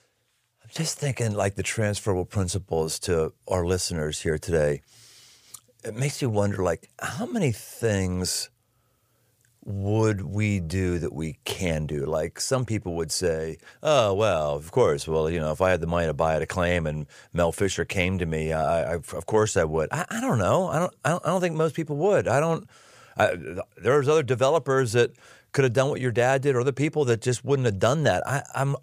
I'm just thinking, like, the transferable principles to our listeners here today. It makes you wonder, like, how many things would we do that we can do? Like some people would say, oh, well, of course. Well, you know, if I had the money to buy it, a claim and Mel Fisher came to me, I, I of course I would. I, I don't know. I don't, I don't think most people would. I don't, I, there's other developers that could have done what your dad did or other people that just wouldn't have done that. I, I'm